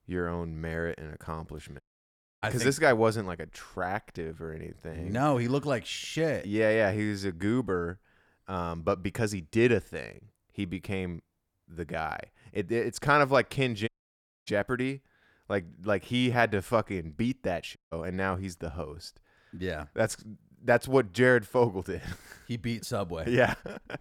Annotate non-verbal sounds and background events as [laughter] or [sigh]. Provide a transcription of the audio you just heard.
your own merit and accomplishments. Because well, this guy wasn't like attractive or anything. No, he looked like shit. Yeah, yeah, he was a goober. Um, but because he did a thing, he became the guy. It, it's kind of like Ken Jennings Jeopardy. Like like he had to fucking beat that show, and now he's the host. Yeah. That's that's what Jared Fogle did. He beat Subway. [laughs] yeah.